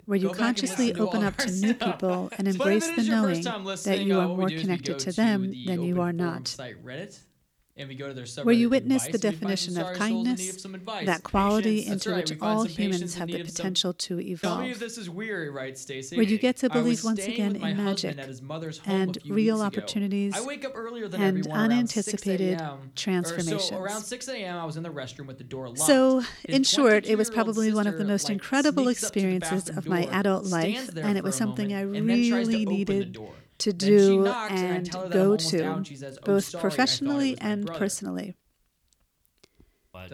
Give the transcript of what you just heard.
Where you consciously open up to new people and embrace the knowing that you are more connected to them than you are not. Where you witness the definition of kindness, that quality into which all humans have the potential to evolve. Where you get to believe once again in magic and real opportunities and unanticipated transformations. So, in short, it was probably one of the most incredible experiences of my adult life, and it was something I really needed to do and go to. Both professionally and personally.